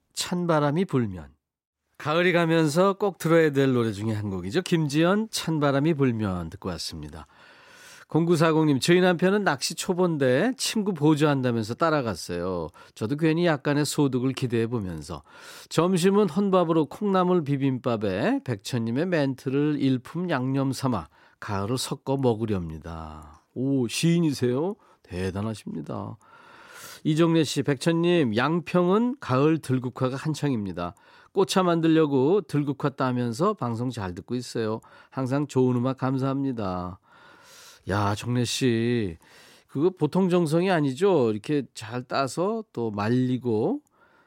찬바람이 불면. 가을이 가면서 꼭 들어야 될 노래 중에 한 곡이죠. 김지연 찬바람이 불면 듣고 왔습니다. 0940님, 저희 남편은 낚시 초보인데 친구 보조한다면서 따라갔어요. 저도 괜히 약간의 소득을 기대해 보면서. 점심은 헌밥으로 콩나물 비빔밥에 백천님의 멘트를 일품 양념 삼아 가을을 섞어 먹으렵니다. 려 오, 시인이세요? 대단하십니다. 이종례 씨, 백천님, 양평은 가을 들국화가 한창입니다. 꽃차 만들려고 들국화 따면서 방송 잘 듣고 있어요. 항상 좋은 음악 감사합니다. 야, 정례 씨. 그거 보통 정성이 아니죠. 이렇게 잘 따서 또 말리고,